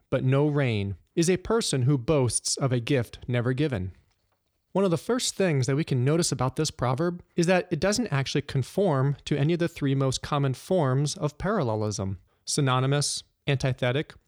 but no rain, is a person who boasts of a gift never given. One of the first things that we can notice about this proverb is that it doesn't actually conform to any of the three most common forms of parallelism synonymous, antithetic,